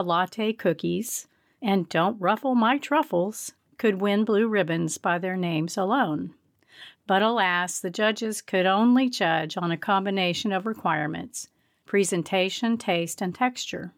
Latte Cookies and Don't Ruffle My Truffles could win blue ribbons by their names alone. But alas, the judges could only judge on a combination of requirements presentation, taste, and texture.